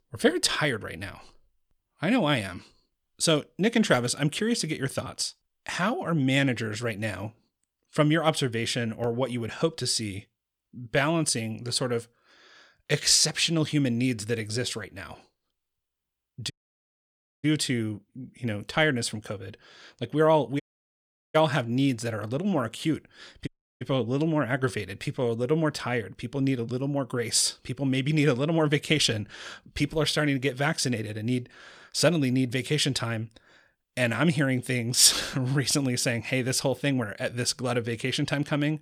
are very tired right now. I know I am. So, Nick and Travis, I'm curious to get your thoughts. How are managers right now, from your observation or what you would hope to see, balancing the sort of exceptional human needs that exist right now? due to you know tiredness from covid like we're all we all have needs that are a little more acute people are a little more aggravated people are a little more tired people need a little more grace people maybe need a little more vacation people are starting to get vaccinated and need suddenly need vacation time and i'm hearing things recently saying hey this whole thing we're at this glut of vacation time coming